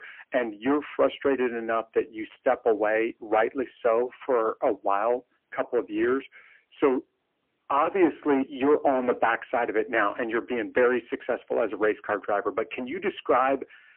and you're frustrated enough that you step away, rightly so, for a while a couple of years. So, obviously, you're on the backside of it now and you're being very successful as a race car driver. But, can you describe?